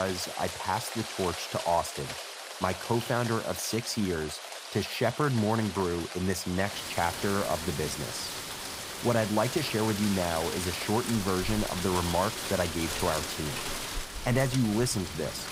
I passed the torch to Austin, my co founder of six years, to shepherd Morning Brew in this next chapter of the business. What I'd like to share with you now is a shortened version of the remarks that I gave to our team. And as you listen to this,